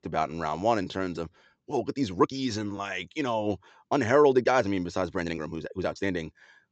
about in round one in terms of, whoa, got these rookies and like, you know, unheralded guys. I mean, besides Brandon Ingram, who's, who's outstanding.